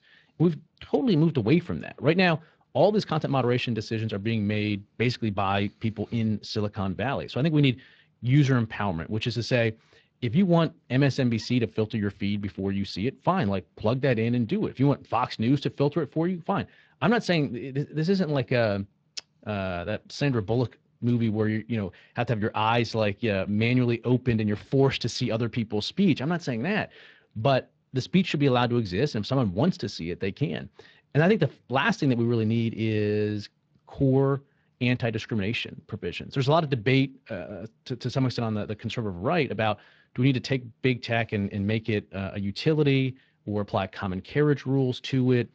And we've totally moved away from that. Right now, all these content moderation decisions are being made basically by people in Silicon Valley. So I think we need user empowerment, which is to say, if you want msnbc to filter your feed before you see it fine like plug that in and do it if you want fox news to filter it for you fine i'm not saying this isn't like a, uh, that sandra bullock movie where you, you know have to have your eyes like you know, manually opened and you're forced to see other people's speech i'm not saying that but the speech should be allowed to exist and if someone wants to see it they can and i think the last thing that we really need is core Anti discrimination provisions. There's a lot of debate uh, t- to some extent on the, the conservative right about do we need to take big tech and, and make it uh, a utility or apply common carriage rules to it.